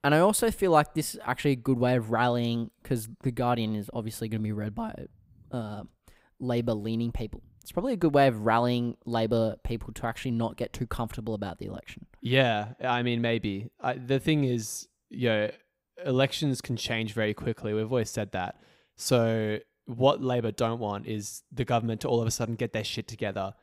And I also feel like this is actually a good way of rallying because The Guardian is obviously going to be read by uh, Labour leaning people. It's probably a good way of rallying labor people to actually not get too comfortable about the election. Yeah, I mean maybe. I, the thing is, you know, elections can change very quickly. We've always said that. So what labor don't want is the government to all of a sudden get their shit together